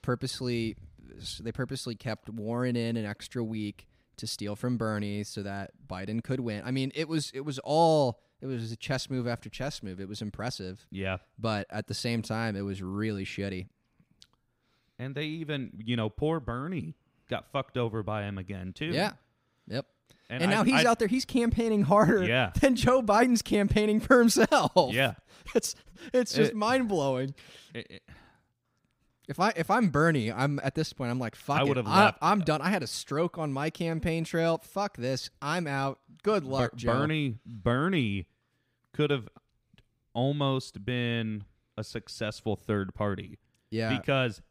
purposely they purposely kept Warren in an extra week to steal from Bernie so that Biden could win I mean it was it was all it was a chess move after chess move it was impressive yeah but at the same time it was really shitty and they even you know poor bernie got fucked over by him again too yeah yep and, and now I, he's I, out there he's campaigning harder yeah. than joe biden's campaigning for himself yeah it's it's just it, mind blowing if I if I'm Bernie, I'm at this point. I'm like, fuck. I it. would have I, left. I'm done. I had a stroke on my campaign trail. Fuck this. I'm out. Good luck, B- Joe. Bernie, Bernie could have almost been a successful third party. Yeah. Because